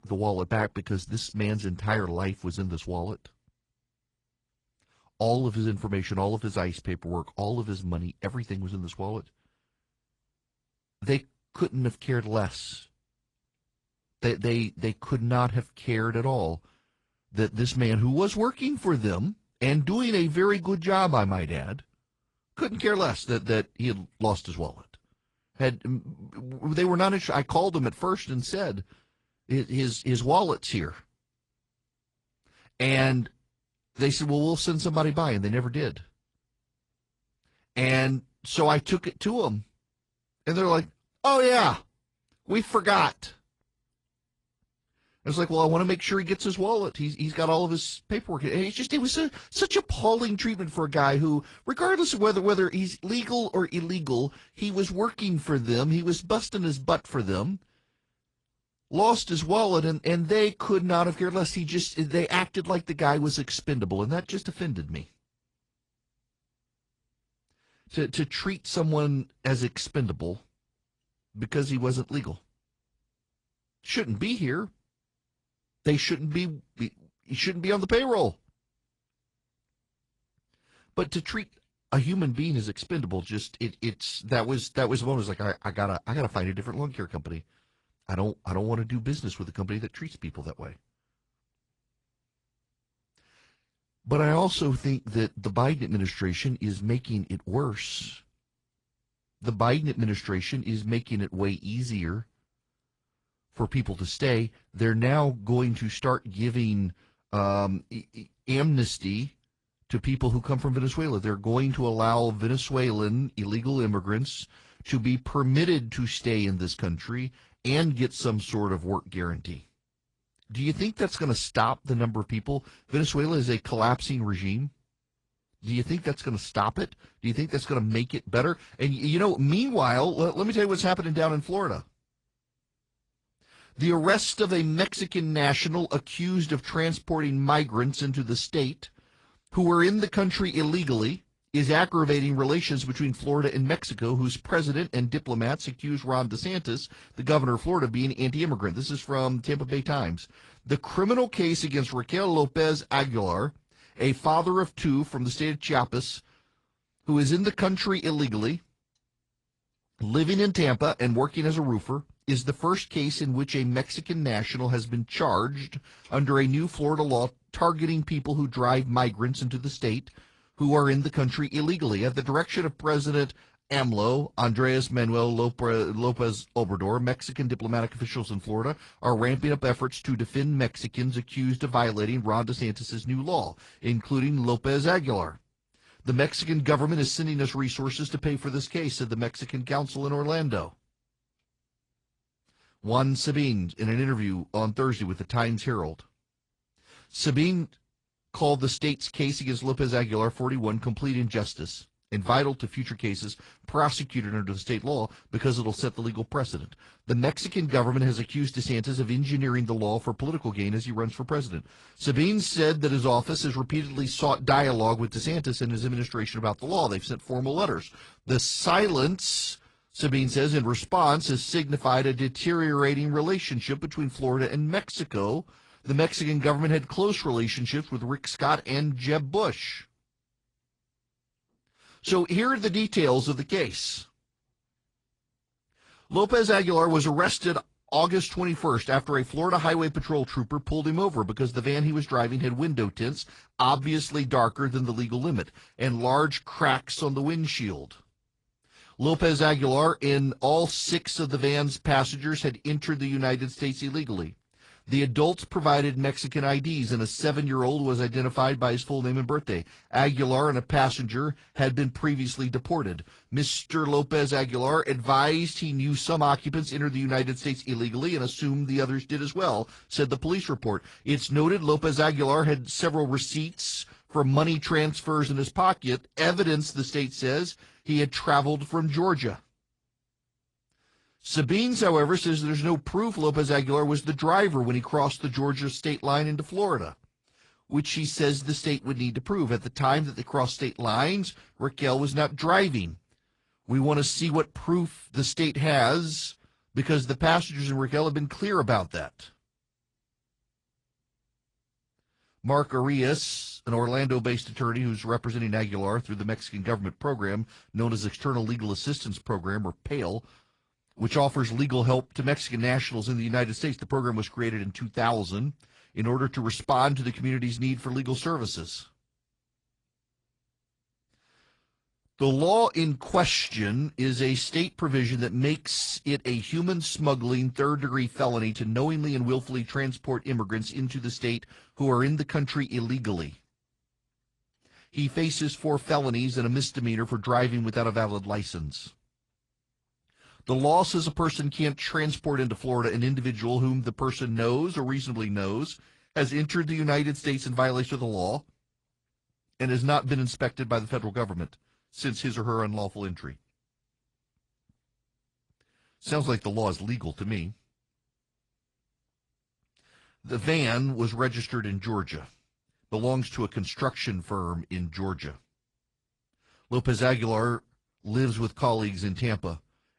the wallet back, because this man's entire life was in this wallet all of his information, all of his ICE paperwork, all of his money, everything was in this wallet. They couldn't have cared less. They, they they could not have cared at all that this man who was working for them and doing a very good job, I might add, couldn't care less that, that he had lost his wallet. had They were not interested. I called them at first and said, his, his, his wallet's here. And they said, well, we'll send somebody by, and they never did. And so I took it to them, and they're like, oh, yeah, we forgot. I was like, well, I want to make sure he gets his wallet. he's, he's got all of his paperwork. It just it was a, such appalling treatment for a guy who, regardless of whether whether he's legal or illegal, he was working for them. He was busting his butt for them. Lost his wallet, and, and they could not have cared less. He just they acted like the guy was expendable, and that just offended me. to, to treat someone as expendable because he wasn't legal. Shouldn't be here. They shouldn't be he shouldn't be on the payroll, but to treat a human being as expendable just it it's that was that was the moment I was like I I gotta I gotta find a different lung care company I don't I don't want to do business with a company that treats people that way. But I also think that the Biden administration is making it worse. The Biden administration is making it way easier. For people to stay, they're now going to start giving um, e- e- amnesty to people who come from Venezuela. They're going to allow Venezuelan illegal immigrants to be permitted to stay in this country and get some sort of work guarantee. Do you think that's going to stop the number of people? Venezuela is a collapsing regime. Do you think that's going to stop it? Do you think that's going to make it better? And, you know, meanwhile, let, let me tell you what's happening down in Florida. The arrest of a Mexican national accused of transporting migrants into the state, who were in the country illegally, is aggravating relations between Florida and Mexico, whose president and diplomats accuse Ron DeSantis, the governor of Florida, being anti-immigrant. This is from Tampa Bay Times. The criminal case against Raquel Lopez Aguilar, a father of two from the state of Chiapas, who is in the country illegally, living in Tampa and working as a roofer is the first case in which a Mexican national has been charged under a new Florida law targeting people who drive migrants into the state who are in the country illegally. At the direction of President AMLO, Andreas Manuel Lope, Lopez Obrador, Mexican diplomatic officials in Florida are ramping up efforts to defend Mexicans accused of violating Ron DeSantis' new law, including Lopez Aguilar. The Mexican government is sending us resources to pay for this case, said the Mexican council in Orlando. Juan Sabine, in an interview on Thursday with the Times Herald, Sabine called the state's case against Lopez Aguilar 41 complete injustice and vital to future cases. Prosecuted under the state law because it'll set the legal precedent. The Mexican government has accused DeSantis of engineering the law for political gain as he runs for president. Sabine said that his office has repeatedly sought dialogue with DeSantis and his administration about the law. They've sent formal letters. The silence. Sabine says in response, has signified a deteriorating relationship between Florida and Mexico. The Mexican government had close relationships with Rick Scott and Jeb Bush. So here are the details of the case Lopez Aguilar was arrested August 21st after a Florida Highway Patrol trooper pulled him over because the van he was driving had window tints, obviously darker than the legal limit, and large cracks on the windshield. Lopez Aguilar and all six of the van's passengers had entered the United States illegally. The adults provided Mexican IDs, and a seven year old was identified by his full name and birthday. Aguilar and a passenger had been previously deported. Mr. Lopez Aguilar advised he knew some occupants entered the United States illegally and assumed the others did as well, said the police report. It's noted Lopez Aguilar had several receipts for money transfers in his pocket, evidence, the state says. He had traveled from Georgia. Sabines, however, says there's no proof Lopez Aguilar was the driver when he crossed the Georgia state line into Florida, which she says the state would need to prove. At the time that they crossed state lines, Raquel was not driving. We want to see what proof the state has, because the passengers in Raquel have been clear about that. Mark Arias, an Orlando based attorney who's representing Aguilar through the Mexican government program known as External Legal Assistance Program or PAIL, which offers legal help to Mexican nationals in the United States. The program was created in 2000 in order to respond to the community's need for legal services. The law in question is a state provision that makes it a human smuggling third degree felony to knowingly and willfully transport immigrants into the state who are in the country illegally. He faces four felonies and a misdemeanor for driving without a valid license. The law says a person can't transport into Florida an individual whom the person knows or reasonably knows has entered the United States in violation of the law and has not been inspected by the federal government since his or her unlawful entry sounds like the law is legal to me the van was registered in georgia belongs to a construction firm in georgia lopez aguilar lives with colleagues in tampa